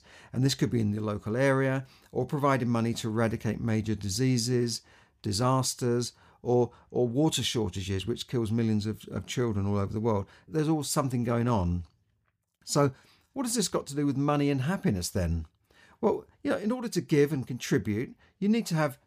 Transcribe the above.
And this could be in the local area or providing money to eradicate major diseases. Disasters or or water shortages which kills millions of, of children all over the world. There's all something going on. So what has this got to do with money and happiness then? Well, you know, in order to give and contribute, you need to have